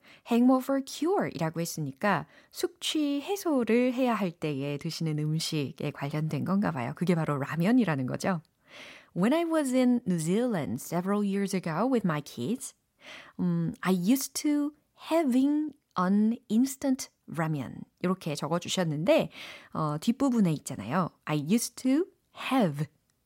hangover cure 이라고 했으니까 숙취 해소를 해야 할 때에 드시는 음식에 관련된 건가 봐요. 그게 바로 라면이라는 거죠. When I was in New Zealand several years ago with my kids, 음, I used to having an instant ramen. 이렇게 적어주셨는데, 어, 뒷부분에 있잖아요. I used to have.